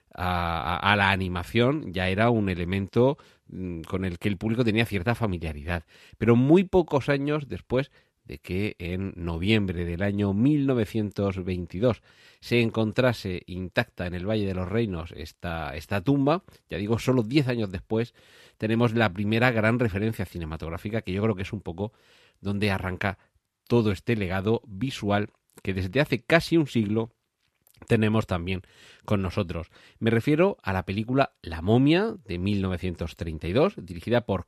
a, a la animación ya era un elemento con el que el público tenía cierta familiaridad. Pero muy pocos años después de que en noviembre del año 1922 se encontrase intacta en el Valle de los Reinos esta, esta tumba. Ya digo, solo diez años después. tenemos la primera gran referencia cinematográfica. que yo creo que es un poco donde arranca todo este legado visual que desde hace casi un siglo. tenemos también con nosotros. Me refiero a la película La Momia de 1932, dirigida por